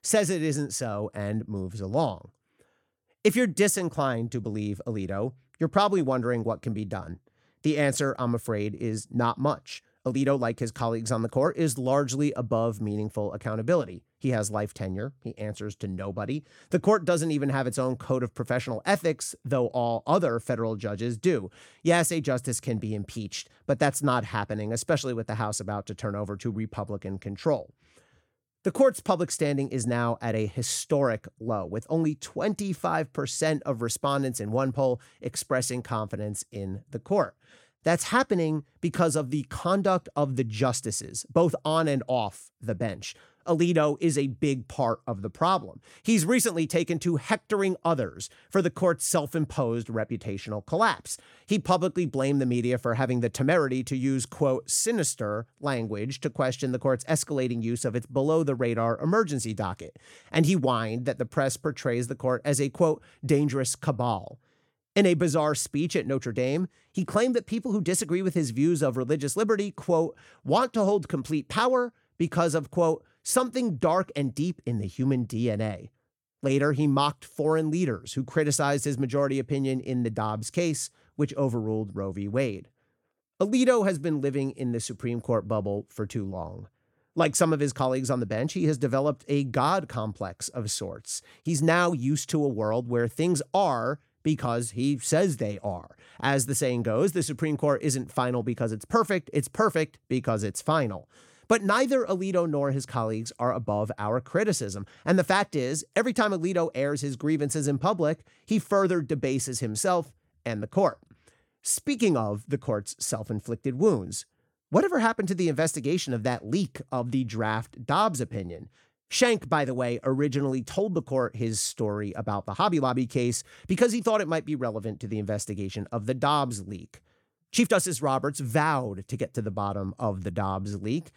says it isn't so, and moves along. If you're disinclined to believe Alito, you're probably wondering what can be done. The answer, I'm afraid, is not much. Alito, like his colleagues on the court, is largely above meaningful accountability. He has life tenure. He answers to nobody. The court doesn't even have its own code of professional ethics, though all other federal judges do. Yes, a justice can be impeached, but that's not happening, especially with the House about to turn over to Republican control. The court's public standing is now at a historic low, with only 25% of respondents in one poll expressing confidence in the court. That's happening because of the conduct of the justices, both on and off the bench. Alito is a big part of the problem. He's recently taken to hectoring others for the court's self imposed reputational collapse. He publicly blamed the media for having the temerity to use, quote, sinister language to question the court's escalating use of its below the radar emergency docket. And he whined that the press portrays the court as a, quote, dangerous cabal. In a bizarre speech at Notre Dame, he claimed that people who disagree with his views of religious liberty, quote, want to hold complete power because of, quote, something dark and deep in the human DNA. Later, he mocked foreign leaders who criticized his majority opinion in the Dobbs case, which overruled Roe v. Wade. Alito has been living in the Supreme Court bubble for too long. Like some of his colleagues on the bench, he has developed a God complex of sorts. He's now used to a world where things are. Because he says they are. As the saying goes, the Supreme Court isn't final because it's perfect, it's perfect because it's final. But neither Alito nor his colleagues are above our criticism. And the fact is, every time Alito airs his grievances in public, he further debases himself and the court. Speaking of the court's self inflicted wounds, whatever happened to the investigation of that leak of the draft Dobbs opinion? shank by the way originally told the court his story about the hobby lobby case because he thought it might be relevant to the investigation of the dobbs leak chief justice roberts vowed to get to the bottom of the dobbs leak